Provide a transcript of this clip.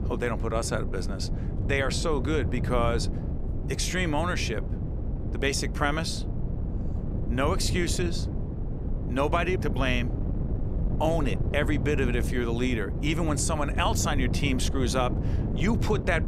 Hope they don't put us out of business. They are so good because extreme ownership. The basic premise no excuses, nobody to blame. Own it, every bit of it, if you're the leader. Even when someone else on your team screws up, you put that